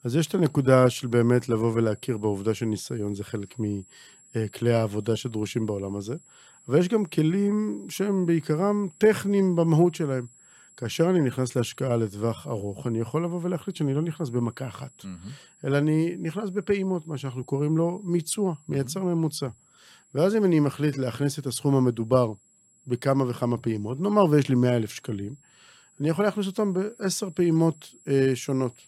אז יש את הנקודה של באמת לבוא ולהכיר בעובדה שניסיון זה חלק מכלי העבודה שדרושים בעולם הזה. ויש גם כלים שהם בעיקרם טכניים במהות שלהם. כאשר אני נכנס להשקעה לטווח ארוך, אני יכול לבוא ולהחליט שאני לא נכנס במכה אחת, אלא אני נכנס בפעימות, מה שאנחנו קוראים לו מיצוע, מייצר ממוצע. ואז אם אני מחליט להכניס את הסכום המדובר בכמה וכמה פעימות, נאמר ויש לי 100,000 שקלים, אני יכול להכניס אותם בעשר פעימות אה, שונות,